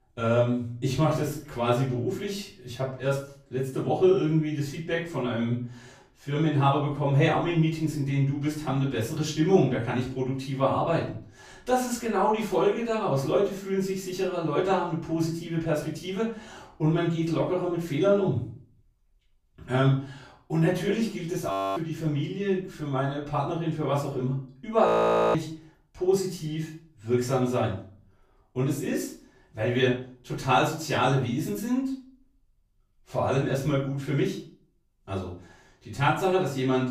Ähm, ich mache das quasi beruflich. Ich habe erst... Letzte Woche irgendwie das Feedback von einem Firmeninhaber bekommen: Hey, Armeen-Meetings, in denen du bist, haben eine bessere Stimmung, da kann ich produktiver arbeiten. Das ist genau die Folge daraus. Leute fühlen sich sicherer, Leute haben eine positive Perspektive und man geht lockerer mit Fehlern um. Ähm, und natürlich gilt es für die Familie, für meine Partnerin, für was auch immer. Überall ich positiv wirksam sein. Und es ist, weil wir total soziale Wesen sind. Vor allem erstmal gut für mich. Also die Tatsache, dass jemand